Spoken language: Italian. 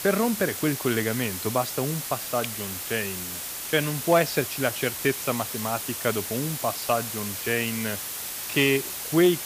Per rompere quel collegamento basta un passaggio on chain, cioè non può esserci la certezza matematica dopo un passaggio on chain che quei,